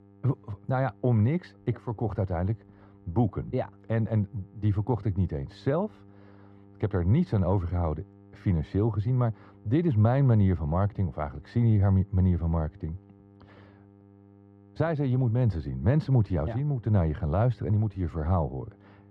Nou ja, om niks. Ik verkocht uiteindelijk boeken. Ja. En, en die verkocht ik niet eens zelf. Ik heb er niets aan overgehouden, financieel gezien. Maar dit is mijn manier van marketing. Of eigenlijk, zie haar manier van marketing. Zij zei: Je moet mensen zien. Mensen moeten jou ja. zien, moeten naar je gaan luisteren. En die moeten je verhaal horen.